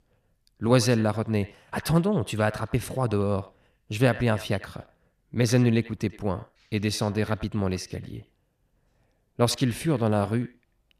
Loisel la retenait. Attendons, tu vas attraper froid dehors. Je vais appeler un fiacre. Mais elle ne l'écoutait point et descendait rapidement l'escalier. Lorsqu'ils furent dans la rue,